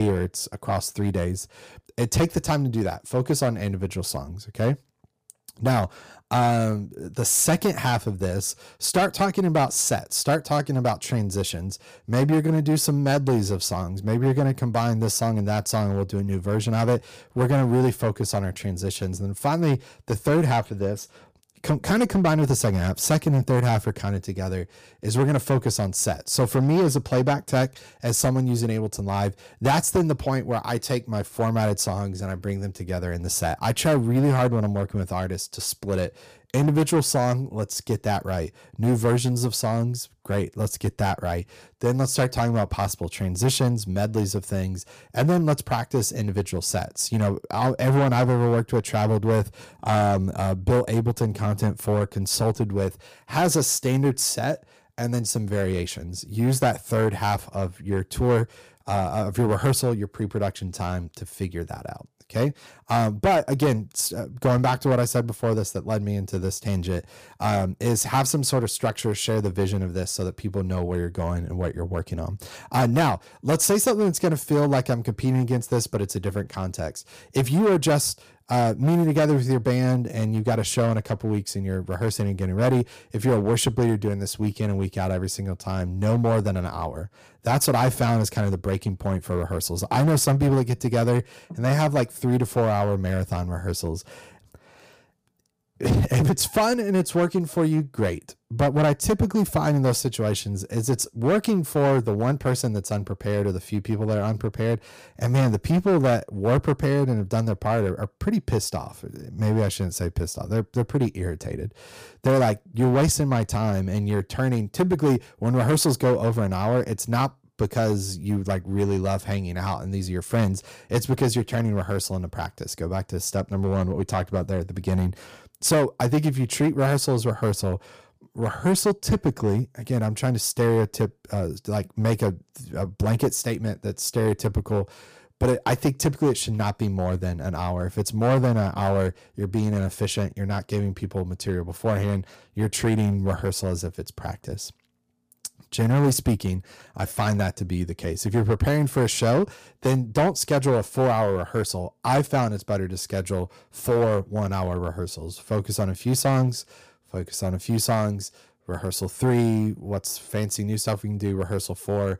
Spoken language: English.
or it's across three days, it take the time to do that. Focus on individual songs, okay? Now, um, the second half of this, start talking about sets, start talking about transitions. Maybe you're gonna do some medleys of songs. Maybe you're gonna combine this song and that song, and we'll do a new version of it. We're gonna really focus on our transitions. And then finally, the third half of this, kind of combined with the second half second and third half are kind of together is we're going to focus on set so for me as a playback tech as someone using ableton live that's then the point where i take my formatted songs and i bring them together in the set i try really hard when i'm working with artists to split it Individual song, let's get that right. New versions of songs, great, let's get that right. Then let's start talking about possible transitions, medleys of things, and then let's practice individual sets. You know, I'll, everyone I've ever worked with, traveled with, um, uh, built Ableton content for, consulted with, has a standard set and then some variations. Use that third half of your tour, uh, of your rehearsal, your pre-production time to figure that out. Okay. Um, but again, going back to what I said before, this that led me into this tangent um, is have some sort of structure, share the vision of this so that people know where you're going and what you're working on. Uh, now, let's say something that's going to feel like I'm competing against this, but it's a different context. If you are just uh, meeting together with your band and you've got a show in a couple of weeks and you're rehearsing and getting ready if you're a worship leader doing this weekend and week out every single time no more than an hour that's what i found is kind of the breaking point for rehearsals i know some people that get together and they have like three to four hour marathon rehearsals if it's fun and it's working for you, great. But what I typically find in those situations is it's working for the one person that's unprepared or the few people that are unprepared. And man, the people that were prepared and have done their part are, are pretty pissed off. Maybe I shouldn't say pissed off. They're they're pretty irritated. They're like, you're wasting my time and you're turning typically when rehearsals go over an hour, it's not because you like really love hanging out and these are your friends, it's because you're turning rehearsal into practice. Go back to step number one, what we talked about there at the beginning. So, I think if you treat rehearsal as rehearsal, rehearsal typically, again, I'm trying to stereotype, uh, like make a, a blanket statement that's stereotypical, but it, I think typically it should not be more than an hour. If it's more than an hour, you're being inefficient, you're not giving people material beforehand, you're treating rehearsal as if it's practice. Generally speaking, I find that to be the case. If you're preparing for a show, then don't schedule a four hour rehearsal. I found it's better to schedule four one hour rehearsals. Focus on a few songs, focus on a few songs. Rehearsal three, what's fancy new stuff we can do? Rehearsal four,